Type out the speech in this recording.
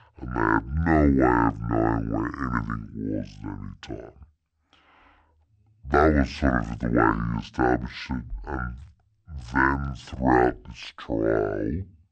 and they had no way of knowing where anything was at any time. That was sort of the way he established it. And then throughout this trial,